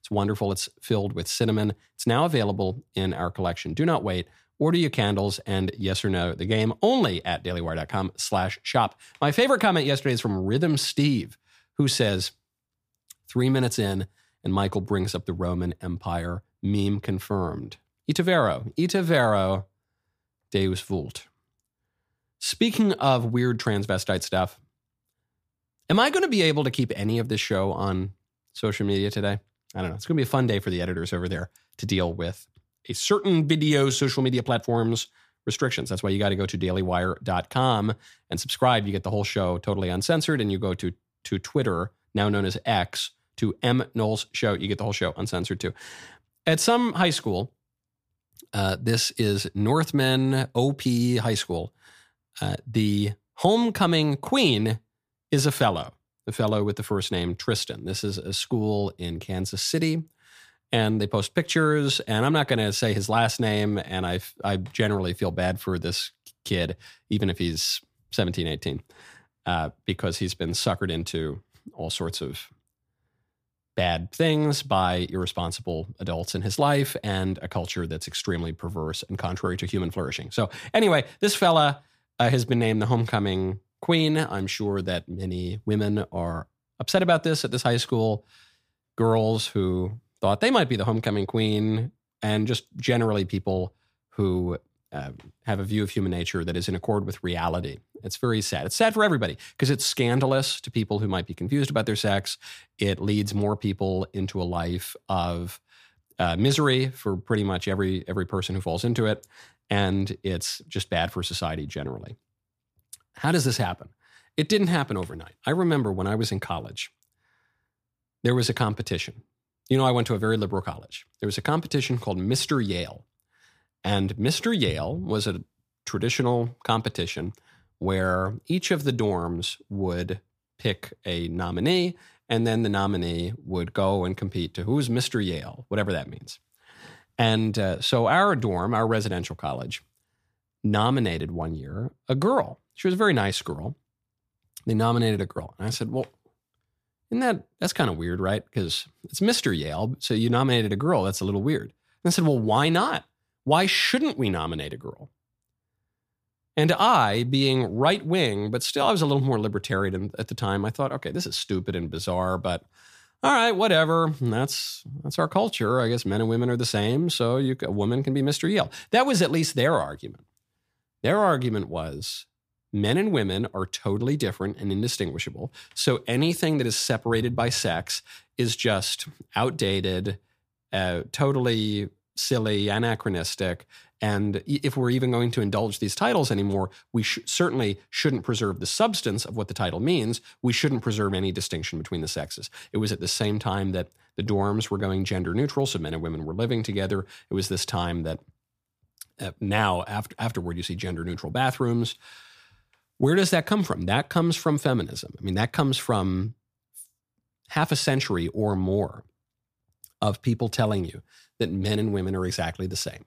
wonderful it's filled with cinnamon it's now available in our collection do not wait order your candles and yes or no the game only at dailywire.com slash shop my favorite comment yesterday is from rhythm steve who says three minutes in and michael brings up the roman empire meme confirmed ita vero ita vero deus vult Speaking of weird transvestite stuff, am I going to be able to keep any of this show on social media today? I don't know. It's going to be a fun day for the editors over there to deal with a certain video social media platform's restrictions. That's why you got to go to dailywire.com and subscribe. You get the whole show totally uncensored. And you go to, to Twitter, now known as X, to M. Knowles Show. You get the whole show uncensored too. At some high school, uh, this is Northmen OP High School, uh, the homecoming queen is a fellow the fellow with the first name tristan this is a school in kansas city and they post pictures and i'm not going to say his last name and I've, i generally feel bad for this kid even if he's 17 18 uh, because he's been suckered into all sorts of bad things by irresponsible adults in his life and a culture that's extremely perverse and contrary to human flourishing so anyway this fella uh, has been named the homecoming queen i'm sure that many women are upset about this at this high school girls who thought they might be the homecoming queen and just generally people who uh, have a view of human nature that is in accord with reality it's very sad it's sad for everybody because it's scandalous to people who might be confused about their sex it leads more people into a life of uh, misery for pretty much every every person who falls into it and it's just bad for society generally how does this happen it didn't happen overnight i remember when i was in college there was a competition you know i went to a very liberal college there was a competition called mister yale and mister yale was a traditional competition where each of the dorms would pick a nominee and then the nominee would go and compete to who's mister yale whatever that means and uh, so our dorm our residential college nominated one year a girl she was a very nice girl they nominated a girl and i said well isn't that that's kind of weird right because it's mr yale so you nominated a girl that's a little weird and i said well why not why shouldn't we nominate a girl and i being right wing but still i was a little more libertarian at the time i thought okay this is stupid and bizarre but all right, whatever. That's that's our culture. I guess men and women are the same, so you, a woman can be Mister Yale. That was at least their argument. Their argument was men and women are totally different and indistinguishable. So anything that is separated by sex is just outdated, uh, totally. Silly, anachronistic. And if we're even going to indulge these titles anymore, we sh- certainly shouldn't preserve the substance of what the title means. We shouldn't preserve any distinction between the sexes. It was at the same time that the dorms were going gender neutral. So men and women were living together. It was this time that uh, now, af- afterward, you see gender neutral bathrooms. Where does that come from? That comes from feminism. I mean, that comes from half a century or more of people telling you that men and women are exactly the